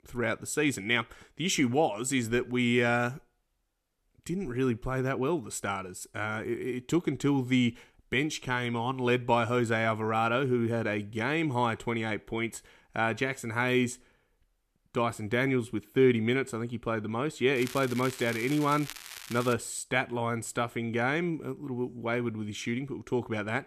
throughout the season now the issue was is that we uh, didn't really play that well with the starters uh, it, it took until the bench came on led by jose alvarado who had a game high 28 points uh, jackson hayes dyson daniels with 30 minutes i think he played the most yeah he played the most out of anyone Another stat line stuffing game. A little bit wayward with his shooting, but we'll talk about that.